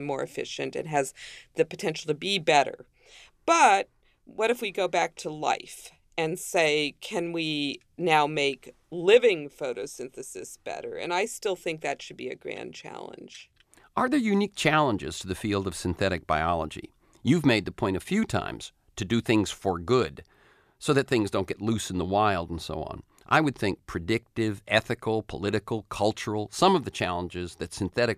more efficient and has the potential to be better. But what if we go back to life? and say can we now make living photosynthesis better and i still think that should be a grand challenge. are there unique challenges to the field of synthetic biology you've made the point a few times to do things for good so that things don't get loose in the wild and so on i would think predictive ethical political cultural some of the challenges that